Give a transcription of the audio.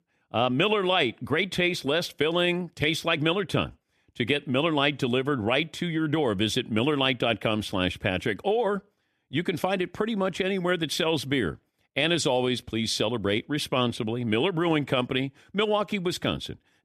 Uh, Miller Light, great taste, less filling, tastes like Miller tongue. To get Miller Light delivered right to your door, visit millerlight.com/patrick, or you can find it pretty much anywhere that sells beer. And as always, please celebrate responsibly. Miller Brewing Company, Milwaukee, Wisconsin.